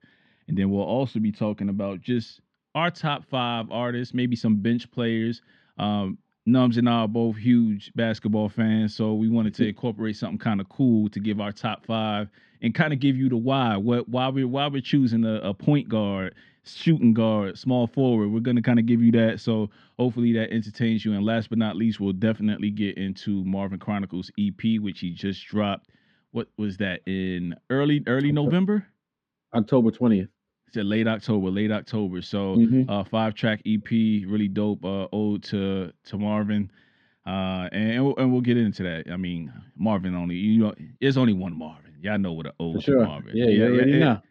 and then we'll also be talking about just our top five artists maybe some bench players um Nums and i are both huge basketball fans so we wanted to incorporate something kind of cool to give our top five and kind of give you the why What why, we, why we're choosing a, a point guard shooting guard small forward we're going to kind of give you that so hopefully that entertains you and last but not least we'll definitely get into marvin chronicles ep which he just dropped what was that in early early october, november october 20th it's a late October, late October. So, mm-hmm. uh five track EP, really dope. Uh Ode to to Marvin, uh, and and we'll, and we'll get into that. I mean, Marvin only. You know, it's only one Marvin. Y'all know what an old sure. Marvin. Yeah, yeah, yeah.